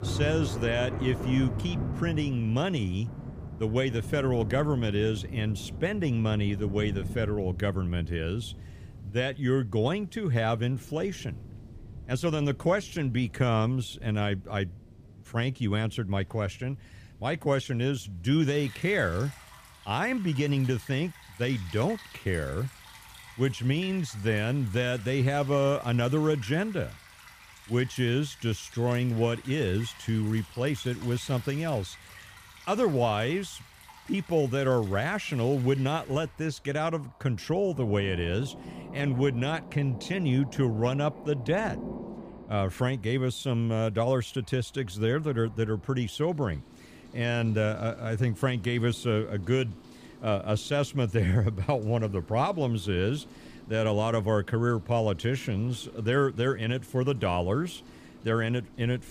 says that if you keep printing money the way the federal government is and spending money the way the federal government is, that you're going to have inflation. And so then the question becomes and I, I Frank, you answered my question. My question is, do they care? I'm beginning to think they don't care, which means then that they have a, another agenda. Which is destroying what is to replace it with something else. Otherwise, people that are rational would not let this get out of control the way it is, and would not continue to run up the debt. Uh, Frank gave us some uh, dollar statistics there that are that are pretty sobering, and uh, I think Frank gave us a, a good. Uh, assessment there about one of the problems is that a lot of our career politicians they're they're in it for the dollars they're in it, in it